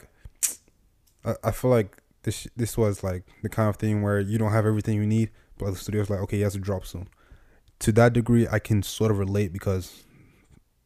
I, I feel like this this was like the kind of thing where you don't have everything you need, but the studio's like, okay, he has to drop soon. To that degree, I can sort of relate because